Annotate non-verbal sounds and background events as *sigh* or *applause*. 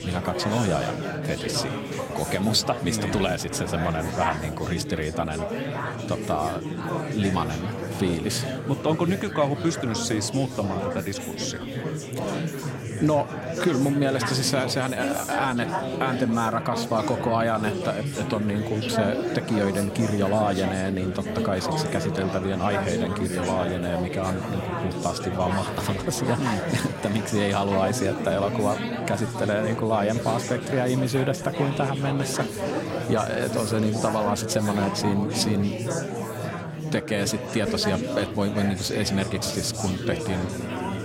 minä katson ohjaajan kokemusta mistä *lipäätä* niin. tulee sitten semmoinen vähän niin kuin ristiriitainen tota, limanen fiilis. Mutta onko nykykauhu pystynyt siis muuttamaan tätä diskurssia? No kyllä mun mielestä siis sehän äänet määrä kasvaa koko ajan, että et, et on niin kuin se tekijöiden kirjo laajenee, niin totta kai sit se käsiteltävien aiheiden kirjo laajenee, mikä on niin kuin puhtaasti vaan mahtava asia. Mm. Että miksi ei haluaisi, että elokuva käsittelee niin kuin laajempaa spektriä ihmisyydestä kuin tähän mennessä. Ja et on se niin kuin tavallaan sitten semmoinen, että siinä, siinä tekee sitten tietoisia, että voi, voi niin kuin esimerkiksi siis, kun tehtiin